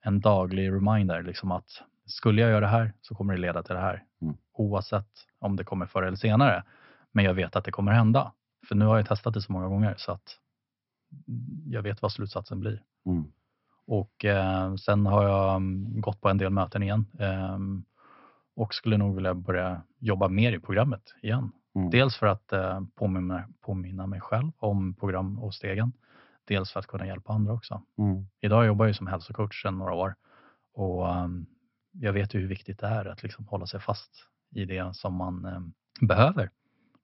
en daglig reminder liksom att skulle jag göra det här så kommer det leda till det här. Mm. Oavsett om det kommer före eller senare. Men jag vet att det kommer att hända. För nu har jag testat det så många gånger så att jag vet vad slutsatsen blir. Mm. Och eh, Sen har jag um, gått på en del möten igen um, och skulle nog vilja börja jobba mer i programmet igen. Mm. Dels för att eh, påminna, påminna mig själv om program och stegen. Dels för att kunna hjälpa andra också. Mm. Idag jobbar jag som hälsocoach sedan några år och um, jag vet ju hur viktigt det är att liksom hålla sig fast i det som man eh, behöver